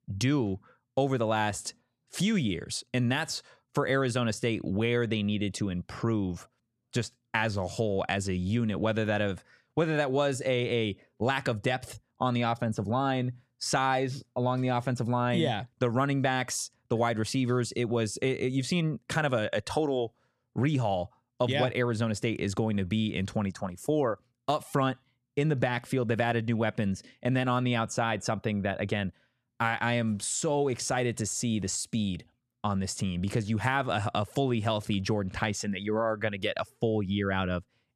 do over the last few years. And that's for Arizona State where they needed to improve just as a whole, as a unit, whether that have, whether that was a, a lack of depth on the offensive line, size along the offensive line, yeah. the running backs. The wide receivers. It was it, it, you've seen kind of a, a total rehaul of yeah. what Arizona State is going to be in 2024. Up front in the backfield, they've added new weapons, and then on the outside, something that again I, I am so excited to see the speed on this team because you have a, a fully healthy Jordan Tyson that you are going to get a full year out of,